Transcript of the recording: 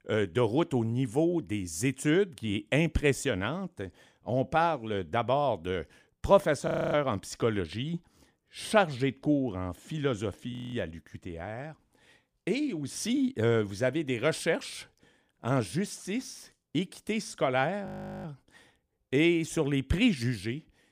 euh, de route au niveau des études qui est impressionnante. On parle d'abord de professeur en psychologie, chargé de cours en philosophie à l'UQTR. Et aussi, euh, vous avez des recherches en justice, équité scolaire et sur les préjugés